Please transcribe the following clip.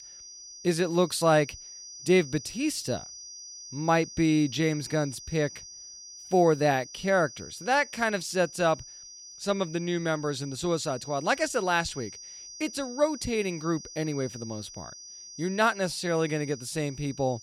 is it looks like Dave Bautista might be James Gunn's pick for that character. So that kind of sets up some of the new members in the Suicide Squad. Like I said last week, it's a rotating group anyway for the most part. You're not necessarily going to get the same people